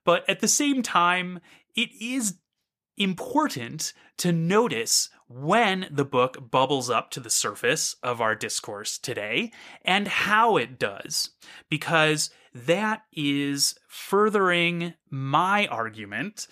but at the same time, it is Important to notice when the book bubbles up to the surface of our discourse today and how it does, because that is furthering my argument